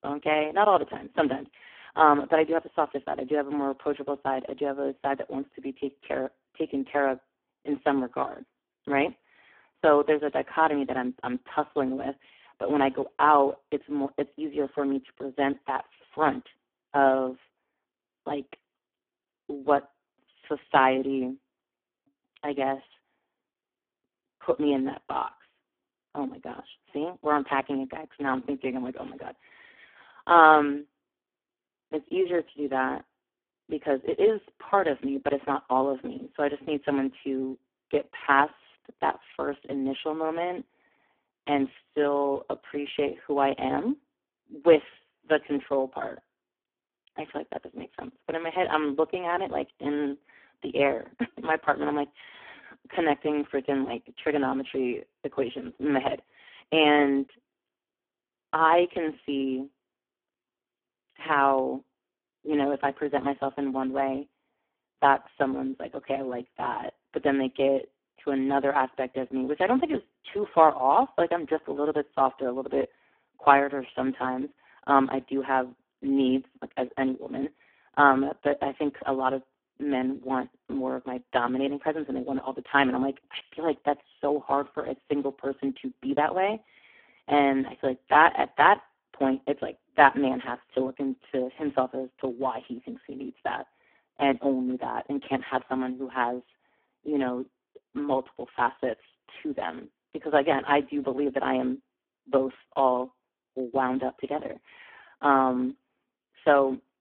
okay? Not all the time, sometimes. Um, but I do have a softer side. I do have a more approachable side. I do have a side that wants to be taken care of taken care of in some regard, right? So there's a dichotomy that I'm I'm tussling with. But when I go out, it's more it's easier for me to present that front of like what society, I guess, put me in that box. Oh my gosh. See? We're unpacking it guys. Now I'm thinking, I'm like, oh my God. Um it's easier to do that because it is part of me but it's not all of me. So I just need someone to get past that first initial moment and still appreciate who I am with the control part. I feel like that doesn't make sense, but in my head I'm looking at it like in the air in my apartment I'm like connecting freaking like trigonometry equations in my head and I can see how you know if i present myself in one way that's someone's like okay i like that but then they get to another aspect of me which i don't think is too far off like i'm just a little bit softer a little bit quieter sometimes um i do have needs like as any woman um but i think a lot of men want more of my dominating presence and they want it all the time and i'm like i feel like that's so hard for a single person to be that way and i feel like that at that point it's like that man has to look into himself as to why he thinks he needs that and only that, and can't have someone who has, you know, multiple facets to them. Because again, I do believe that I am both all wound up together. Um, so